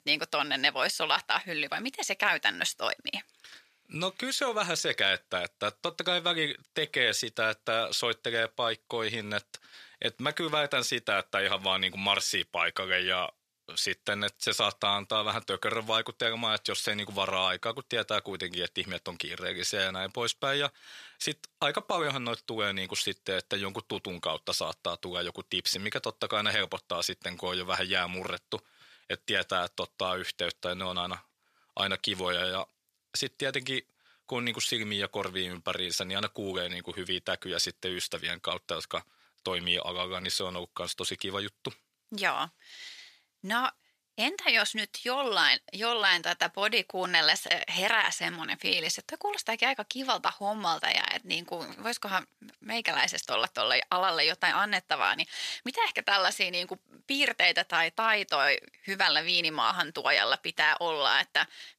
niinku tonne ne voisi solahtaa hylly vai miten se käytännössä toimii? No kyllä on vähän sekä, että, että totta kai väki tekee sitä, että soittelee paikkoihin, että, että mä kyllä väitän sitä, että ihan vaan niinku marssii ja sitten, että se saattaa antaa vähän tökerran vaikutelmaa, että jos se ei niin kuin varaa aikaa, kun tietää kuitenkin, että ihmiset on kiireellisiä ja näin poispäin. Ja sitten aika paljonhan noita tulee niin kuin sitten, että jonkun tutun kautta saattaa tulla joku tipsi, mikä totta kai aina helpottaa sitten, kun on jo vähän jää murrettu, että tietää, että ottaa yhteyttä ja ne on aina, aina kivoja. Ja sitten tietenkin, kun on niin kuin silmiin ja korviin ympäriinsä, niin aina kuulee niin kuin hyviä täkyjä sitten ystävien kautta, jotka toimii alalla, niin se on ollut myös tosi kiva juttu. Joo. No entä jos nyt jollain, jollain tätä herää semmoinen fiilis, että kuulostaa aika kivalta hommalta ja et niin voisikohan meikäläisestä olla tuolle alalle jotain annettavaa, niin mitä ehkä tällaisia niin kuin piirteitä tai taitoja hyvällä viinimaahan tuojalla pitää olla, että